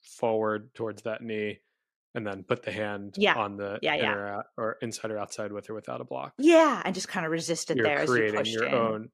forward towards that knee and then put the hand yeah. on the yeah, inner yeah. Or, or inside or outside with or without a block. Yeah, and just kind of resist it there creating as you your in. own,